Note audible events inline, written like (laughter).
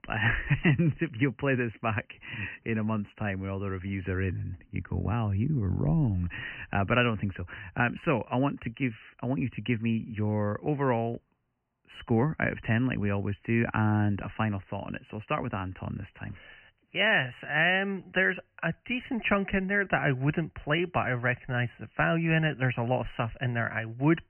and (laughs) you'll play this back in a month's time when all the reviews are in, and you go, "Wow, you were wrong." Uh, but I don't think so. Um, so I want to give—I want you to give me your overall score out of ten, like we always do, and a final thought on it. So I'll start with Anton this time. Yes, um, there's a decent chunk in there that I wouldn't play, but I recognise the value in it. There's a lot of stuff in there I would